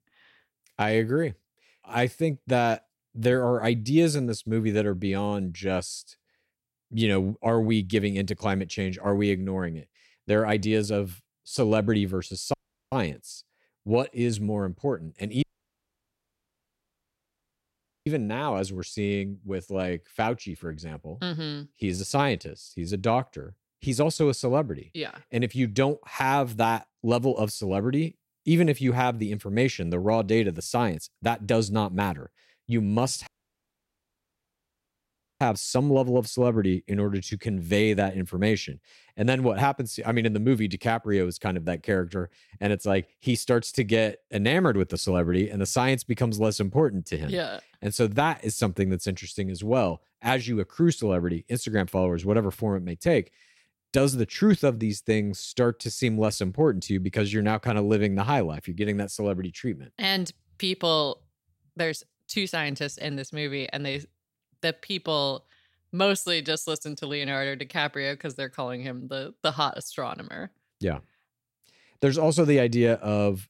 I agree. I think that there are ideas in this movie that are beyond just, you know, are we giving into climate change? Are we ignoring it? There are ideas of celebrity versus science what is more important and even now as we're seeing with like fauci for example mm-hmm. he's a scientist he's a doctor he's also a celebrity yeah and if you don't have that level of celebrity even if you have the information the raw data the science that does not matter you must have some level of celebrity in order to convey that information. And then what happens I mean in the movie DiCaprio is kind of that character and it's like he starts to get enamored with the celebrity and the science becomes less important to him. Yeah. And so that is something that's interesting as well as you accrue celebrity, Instagram followers, whatever form it may take, does the truth of these things start to seem less important to you because you're now kind of living the high life, you're getting that celebrity treatment? And people there's two scientists in this movie and they that people mostly just listen to Leonardo DiCaprio because they're calling him the the hot astronomer. Yeah. There's also the idea of